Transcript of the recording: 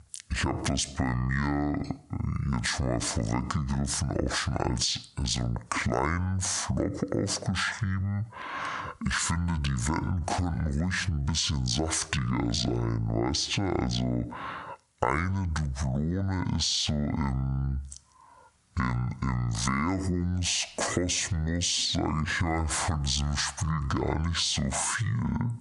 Ich habe das bei mir jetzt schon mal vorweggegriffen, auch schon als so also einen kleinen Flop aufgeschrieben. Ich finde, die Wetten könnten ruhig ein bisschen saftiger sein, weißt du? Also eine Dublone ist so im im, Im Währungskosmos, sage ich mal, von diesem Spiel gar nicht so viel.